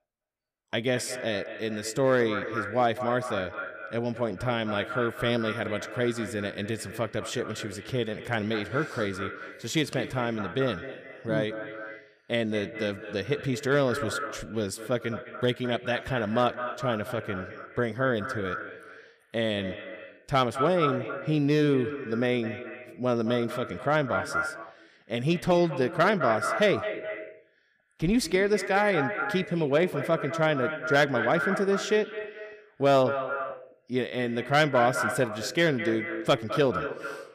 i guess at, in the story his wife martha at one point in time like her family had a bunch of crazies in it and did some fucked up shit when she was a kid and it kind of made her crazy so she had spent time in the bin right hmm. and the the the hit piece journalist was was fucking breaking up that kind of muck trying to fucking bring her into it and thomas wayne he knew the main one of the main fucking crime bosses. And he told the crime boss, hey, can you scare this guy and keep him away from fucking trying to drag my wife into this shit? Well, yeah, and the crime boss, instead of just scaring the dude, fucking killed him.